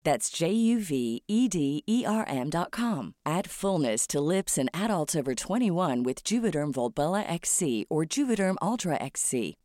That's j u v e d e r m.com. Add fullness to lips in adults over 21 with Juvederm Volbella XC or Juvederm Ultra XC.